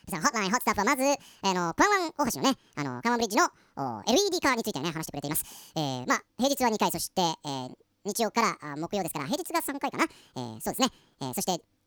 プサン h o t l i n e h o t s t u はまず、えーあのー、クアンワン大橋のね、あのー、カンワンブリッジのお LED カーについてね、話してくれています。えー、まあ、平日は2回、そして、えー日曜からあ木曜ですから、平日が3回かな、えー、そうですね。えー、そして